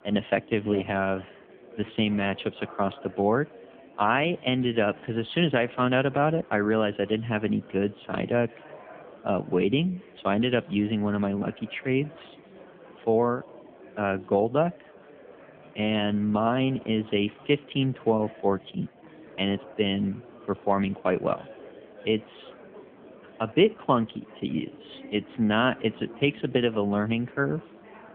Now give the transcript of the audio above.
and effectively yeah. have the same matchups across the board. I ended up because as soon as I found out about it, I realized I didn't have any good side uh, waiting. So I ended up using one of my lucky trades for uh, Golduck and mine is a 15-12-14 and it's been performing quite well. It's a bit clunky to use. It's not, it's, it takes a bit of a learning curve,